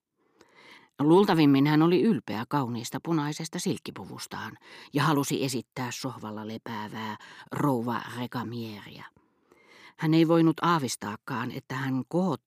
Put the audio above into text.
Luultavimmin hän oli ylpeä kauniista punaisesta silkkipuvustaan ja halusi esittää sohvalla lepäävää rouva regamieria. Hän ei voinut aavistaakaan, että hän